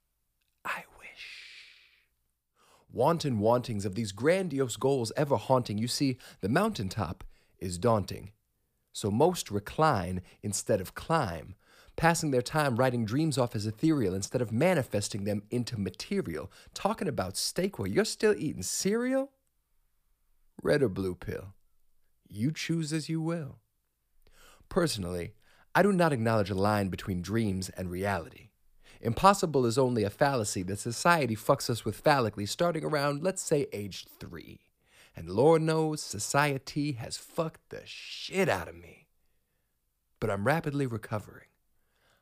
I wish. Wanton wantings of these grandiose goals ever haunting. You see, the mountaintop is daunting. So most recline instead of climb, passing their time writing dreams off as ethereal instead of manifesting them into material, talking about steak while well, you're still eating cereal, red or blue pill. You choose as you will. Personally, I do not acknowledge a line between dreams and reality. Impossible is only a fallacy that society fucks us with phallically starting around, let's say, age three. And lord knows, society has fucked the shit out of me. But I'm rapidly recovering.